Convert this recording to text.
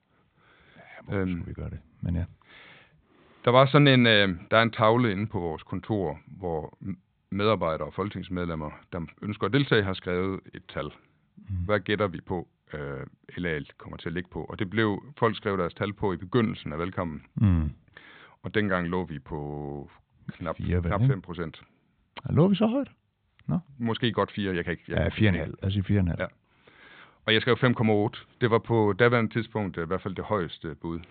Ja, hvorfor vi gøre det? Men ja. Der, var sådan en, øh, der er en tavle inde på vores kontor, hvor medarbejdere og folketingsmedlemmer, der ønsker at deltage, har skrevet et tal. Mm. Hvad gætter vi på? alt kommer til at ligge på. Og det blev, folk skrev deres tal på i begyndelsen af velkommen. Hmm. Og dengang lå vi på knap, fire knap 5 procent. Lå vi så højt? No. Måske godt 4, jeg kan ikke... Jeg, ja, 4,5. Altså 4,5. Og jeg skrev 5,8. Det var på daværende tidspunkt i hvert fald det højeste bud.